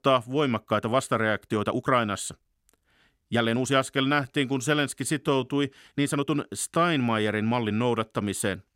voimakkaita vastareaktioita Ukrainassa. Jälleen uusi askel nähtiin, kun Zelenski sitoutui niin sanotun Steinmeierin mallin noudattamiseen.